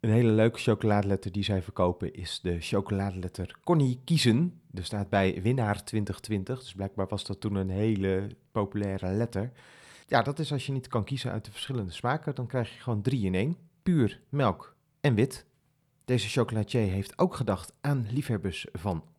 Een hele leuke chocoladeletter die zij verkopen is de chocoladeletter Connie Kiezen. Er staat bij Winnaar 2020. Dus blijkbaar was dat toen een hele populaire letter. Ja, dat is als je niet kan kiezen uit de verschillende smaken: dan krijg je gewoon drie in één. Puur melk en wit. Deze chocolatier heeft ook gedacht aan liefhebbers van